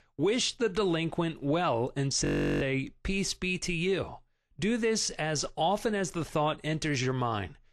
Wish the delinquent well and say, Peace be to you. Do this as often as the thought enters your mind.